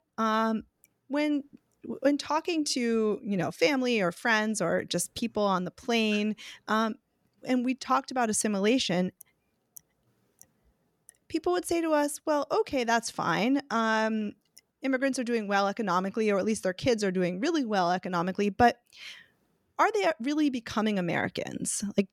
um, when when talking to you know family or friends or just people on the plane um, and we talked about assimilation people would say to us well okay that's fine um, Immigrants are doing well economically, or at least their kids are doing really well economically, but are they really becoming Americans? Like,